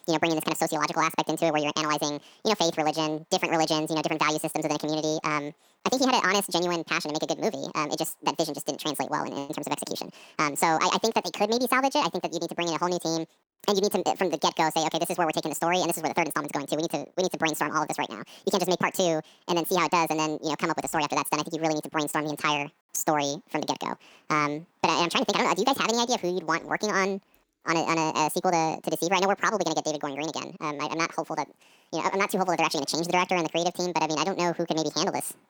you know, bringing this kind of sociological aspect into it where you're analyzing, you know, faith, religion, different religions, you know, different value systems within a community. Um, I think he had an honest, genuine passion to make a good movie. Um, it just, that vision just didn't translate well in, in terms of execution. Um, so I, I think that they could maybe salvage it. I think that you'd need to bring in a whole new team. And you need to, from the get go, say, okay, this is where we're taking the story, and this is where the third installment's going to. We need to, we need to brainstorm all of this right now. You can't just make part two, and then see how it does, and then you know come up with a story after that's done. I think you really need to brainstorm the entire story from the get go. Um, but I, and I'm trying to think. I don't know. Do you guys have any idea of who you'd want working on? on a on a, a sequel to to Deceiver. I know we're probably gonna get David Gordon Green again. Um, I, I'm not hopeful that you know I'm not too hopeful that they're actually gonna change the director and the creative team, but I mean I don't know who could maybe handle this